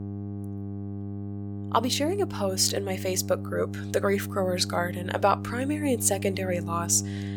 be sharing a post in my Facebook group, The Grief Grower's Garden, about primary and secondary loss